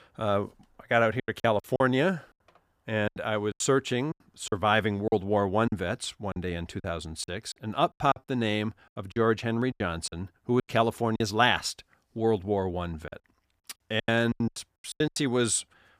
uh, I got out here to California and I was searching surviving World War I vets one day in 2006. And up popped the name of George Henry Johnson, who was California's last. World War I vet. And since he was